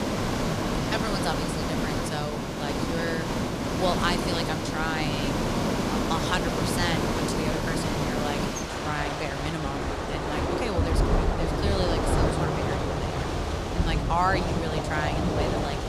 everyone's obviously different so like you're well I feel like I'm trying 100% but to the other person you're like trying bare minimum and like okay well there's there's clearly like some sort of barrier there and like are you really trying in the way that like